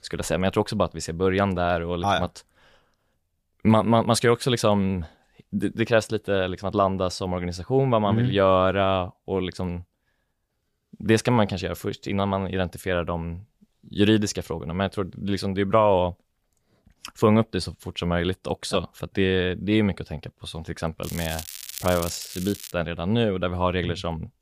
skulle jag säga. Men jag tror också bara att vi ser början där. Och liksom ah, ja. att man, man, man ska ju också liksom... Det, det krävs lite liksom att landa som organisation, vad man mm. vill göra. och liksom, Det ska man kanske göra först, innan man identifierar de juridiska frågorna. Men jag tror liksom det är bra att fånga upp det så fort som möjligt också. Ja. för att det, det är mycket att tänka på, som till exempel med privacy-biten redan nu, där vi har regler som